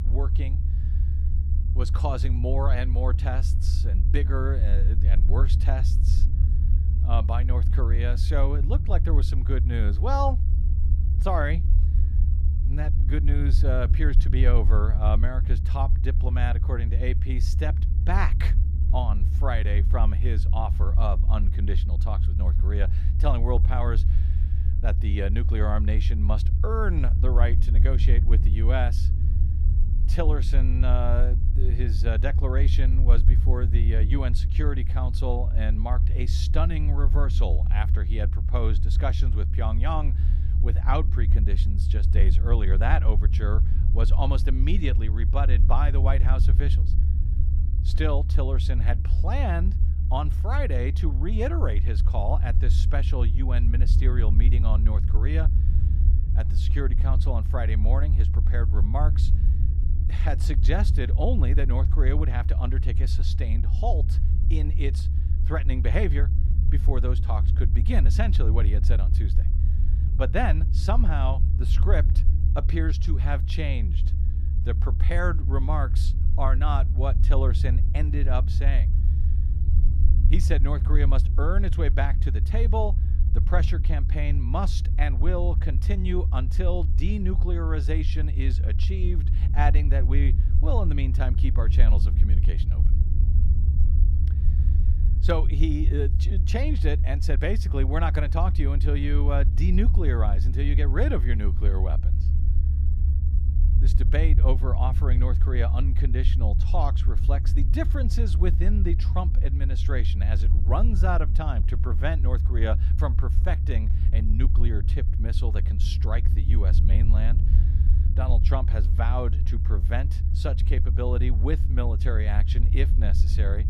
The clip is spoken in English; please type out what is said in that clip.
working was causing more and more tests and bigger and worse tests uh, by North Korea so it looked like there was some good news well sorry and that good news uh, appears to be over uh, America's top diplomat according to AP stepped back on Friday from his offer of unconditional talks with North Korea telling world powers that the uh, nuclear armed nation must earn the right to negotiate with the us tillerson uh, his uh, declaration was before the uh, un security council and marked a stunning reversal after he had proposed discussions with pyongyang without preconditions just days earlier that overture was almost immediately rebutted by the white house officials still tillerson had planned on Friday, to reiterate his call at this special UN ministerial meeting on North Korea at the Security Council on Friday morning, his prepared remarks had suggested only that North Korea would have to undertake a sustained halt in its threatening behavior before those talks could begin, essentially, what he had said on Tuesday. But then, somehow, the script appears to have changed. The prepared remarks are not what Tillerson ended up saying. He said North Korea must earn its way back to the table. The pressure campaign must and will continue until denuclearization is achieved, adding that we will, in the meantime, keep our channels of communication open. So he changed it and said basically, we're not going to talk to you until you denuclearize, until you get rid of your nuclear weapons. This debate over offering North Korea unconditional talks reflects the differences within the Trump administration as it runs out of time to prevent North Korea from perfecting a nuclear tipped missile that can strike the U.S. mainland. Donald Trump has vowed to prevent such capability with military action if necessary.